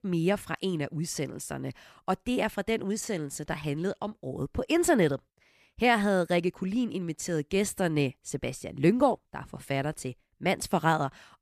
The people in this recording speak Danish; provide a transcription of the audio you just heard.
mere fra en af udsendelserne, og det er fra den udsendelse, der handlede om året på internettet. Her havde Rikke Kulin inviteret gæsterne Sebastian Lyngård, der er forfatter til mandsforræder,